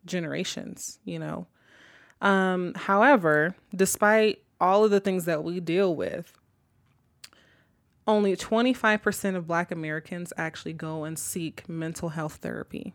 generations you know um, however despite all of the things that we deal with only 25% of Black Americans actually go and seek mental health therapy.